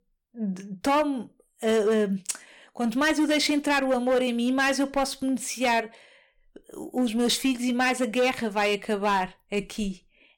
tomo, quanto mais eu deixo entrar o amor em mim, mais eu posso beneficiar os meus filhos e mais a guerra vai acabar aqui.